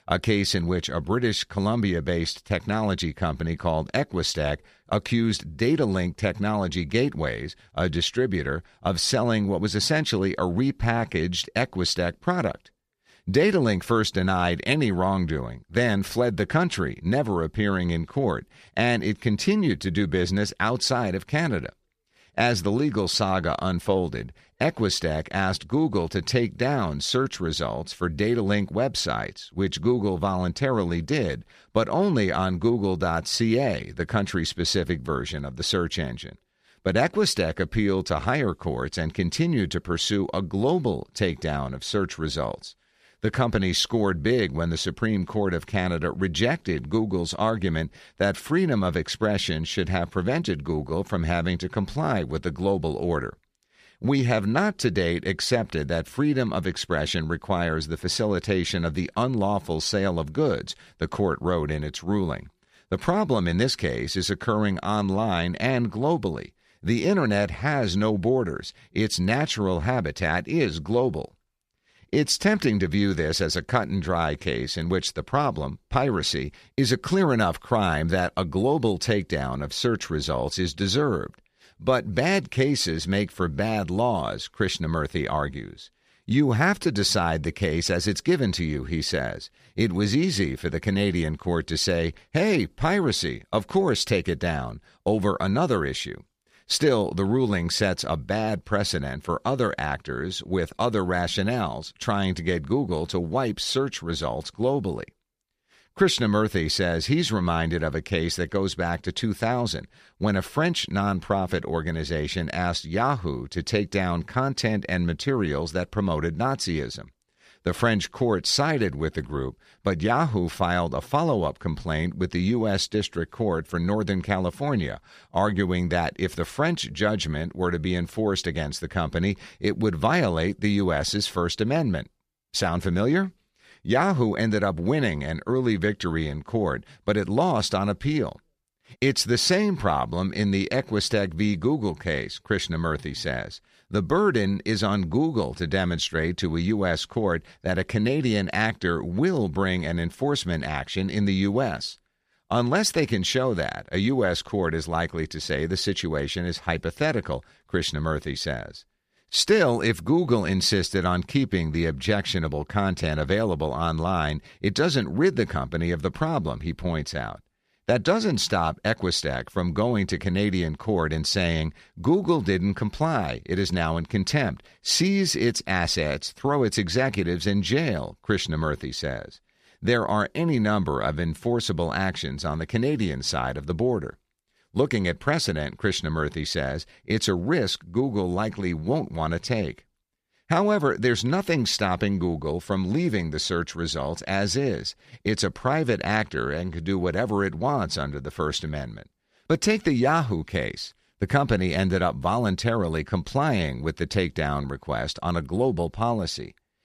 a case in which a British Columbia-based technology company called Equistack accused DataLink Technology Gateways, a distributor, of selling what was essentially a repackaged Equistack product. DataLink first denied any wrongdoing, then fled the country, never appearing in court, and it continued to do business outside of Canada. As the legal saga unfolded, Equistec asked Google to take down search results for data link websites, which Google voluntarily did, but only on Google.ca, the country specific version of the search engine. But Equistec appealed to higher courts and continued to pursue a global takedown of search results. The company scored big when the Supreme Court of Canada rejected Google's argument that freedom of expression should have prevented Google from having to comply with the global order. We have not to date accepted that freedom of expression requires the facilitation of the unlawful sale of goods, the court wrote in its ruling. The problem in this case is occurring online and globally. The Internet has no borders, its natural habitat is global. It's tempting to view this as a cut and dry case in which the problem, piracy, is a clear enough crime that a global takedown of search results is deserved. But bad cases make for bad laws, Krishnamurthy argues. You have to decide the case as it's given to you, he says. It was easy for the Canadian court to say, hey, piracy, of course, take it down, over another issue still the ruling sets a bad precedent for other actors with other rationales trying to get google to wipe search results globally krishnamurthy says he's reminded of a case that goes back to 2000 when a french non-profit organization asked yahoo to take down content and materials that promoted nazism the French court sided with the group, but Yahoo filed a follow up complaint with the U.S. District Court for Northern California, arguing that if the French judgment were to be enforced against the company, it would violate the U.S.'s First Amendment. Sound familiar? Yahoo ended up winning an early victory in court, but it lost on appeal. It's the same problem in the Equistec v. Google case, Krishnamurthy says. The burden is on Google to demonstrate to a U.S. court that a Canadian actor will bring an enforcement action in the U.S. Unless they can show that, a U.S. court is likely to say the situation is hypothetical, Krishnamurthy says. Still, if Google insisted on keeping the objectionable content available online, it doesn't rid the company of the problem, he points out. That doesn't stop Equistec from going to Canadian court and saying, Google didn't comply. It is now in contempt. Seize its assets. Throw its executives in jail, Krishnamurthy says. There are any number of enforceable actions on the Canadian side of the border. Looking at precedent, Krishnamurthy says, it's a risk Google likely won't want to take. However, there's nothing stopping Google from leaving the search results as is. It's a private actor and could do whatever it wants under the First Amendment. But take the Yahoo case. The company ended up voluntarily complying with the takedown request on a global policy.